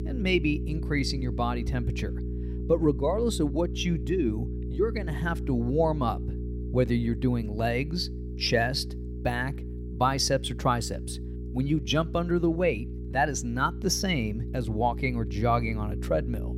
and maybe increasing your body temperature but regardless of what you do you're gonna to have to warm up whether you're doing legs, chest, back, biceps, or triceps. When you jump under the weight, that is not the same as walking or jogging on a treadmill.